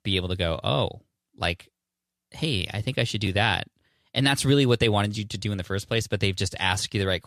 be able to go, oh, like, hey, I think I should do that. And that's really what they wanted you to do in the first place, but they've just asked you the right